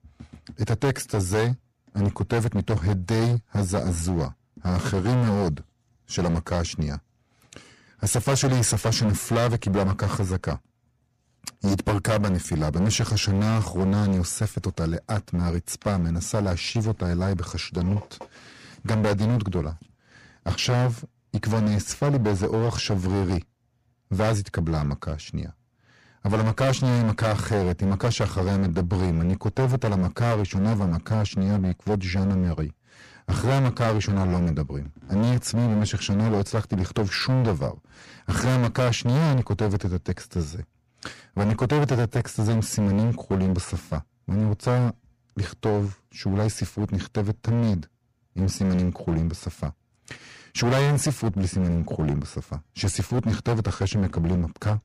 את הטקסט הזה אני כותבת מתוך הדי הזעזוע. האחרים מאוד. של המכה השנייה. השפה שלי היא שפה שנפלה וקיבלה מכה חזקה. היא התפרקה בנפילה. במשך השנה האחרונה אני אוספת אותה לאט מהרצפה, מנסה להשיב אותה אליי בחשדנות, גם בעדינות גדולה. עכשיו היא כבר נאספה לי באיזה אורח שברירי, ואז התקבלה המכה השנייה. אבל המכה השנייה היא מכה אחרת, היא מכה שאחריה מדברים. אני כותבת על המכה הראשונה והמכה השנייה בעקבות ז'אנה מרי. אחרי המכה הראשונה לא מדברים. אני עצמי במשך שנה לא הצלחתי לכתוב שום דבר. אחרי המכה השנייה אני כותבת את הטקסט הזה. ואני כותבת את הטקסט הזה עם סימנים כחולים בשפה. ואני רוצה לכתוב שאולי ספרות נכתבת תמיד עם סימנים כחולים בשפה. שאולי אין ספרות בלי סימנים כחולים בשפה. שספרות נכתבת אחרי שמקבלים מכה